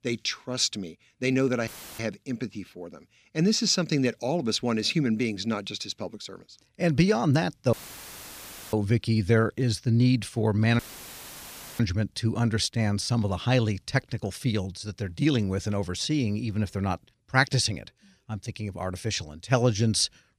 they trust me they know that i have empathy for them and this is something that all of us want as human beings not just as public servants and beyond that though vicky there is the need for management to understand some of the highly technical fields that they're dealing with and overseeing even if they're not practicing it i'm thinking of artificial intelligence